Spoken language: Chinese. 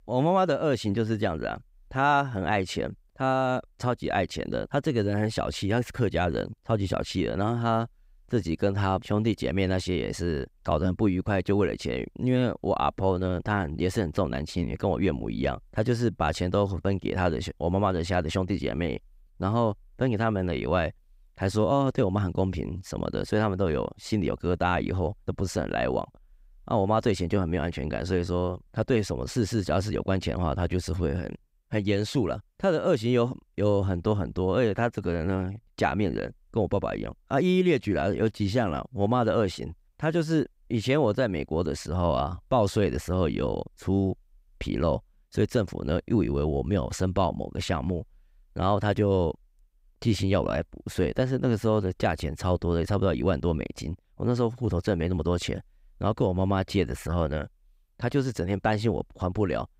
我妈妈的恶行就是这样子啊，她很爱钱，她超级爱钱的，她这个人很小气，她是客家人，超级小气的。然后她自己跟她兄弟姐妹那些也是搞得很不愉快，就为了钱。因为我阿婆呢，她很也是很重男轻女，也跟我岳母一样，她就是把钱都分给她的我妈妈的下的兄弟姐妹。然后分给他们了以外，还说哦，对我妈很公平什么的，所以他们都有心里有疙瘩，以后都不是很来往。啊，我妈对钱就很没有安全感，所以说她对什么事，只要是有关钱的话，她就是会很很严肃了。她的恶行有有很多很多，而且她这个人呢，假面人跟我爸爸一样啊，一一列举了有几项了。我妈的恶行，她就是以前我在美国的时候啊，报税的时候有出纰漏，所以政府呢又以为我没有申报某个项目。然后他就寄信要我来补税，但是那个时候的价钱超多的，也差不多一万多美金。我那时候户头真的没那么多钱，然后跟我妈妈借的时候呢，她就是整天担心我还不了